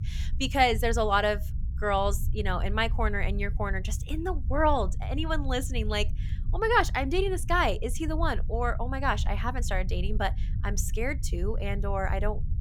because there's a lot of girls, you know, in my corner and your corner just in the world, anyone listening like, "Oh my gosh, I'm dating this guy. Is he the one?" or "Oh my gosh, I haven't started dating but I'm scared to" and or I don't